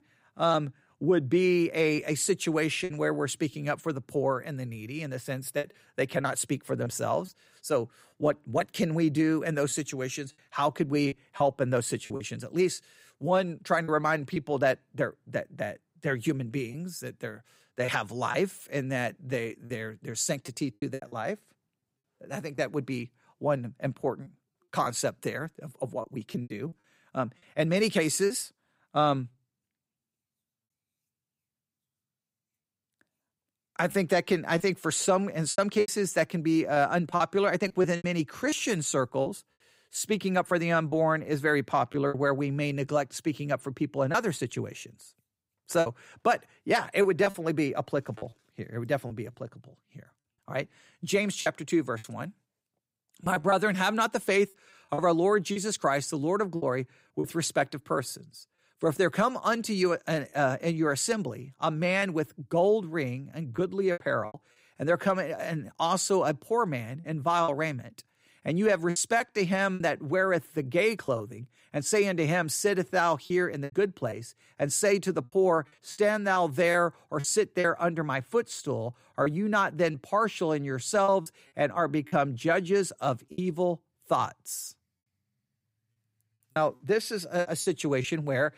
um, would be a, a situation where we're speaking up for the poor and the needy in the sense that they cannot speak for themselves so what, what can we do in those situations how could we help in those situations at least one trying to remind people that they're that that they're human beings, that they they have life and that they there's sanctity to that life. I think that would be one important concept there of, of what we can do. Um, in many cases, um, I think that can – I think for some – in some cases that can be uh, unpopular. I think within many Christian circles, speaking up for the unborn is very popular where we may neglect speaking up for people in other situations. So but yeah, it would definitely be applicable here, it would definitely be applicable here. All right. James chapter two verse one. My brethren, have not the faith of our Lord Jesus Christ, the Lord of glory, with respect of persons. For if there come unto you an, uh, in your assembly a man with gold ring and goodly apparel, and there come and also a poor man in vile raiment. And you have respect to him that weareth the gay clothing, and say unto him, "Sitteth thou here in the good place?" And say to the poor, "Stand thou there, or sit there under my footstool." Are you not then partial in yourselves, and are become judges of evil thoughts? Now this is a, a situation where,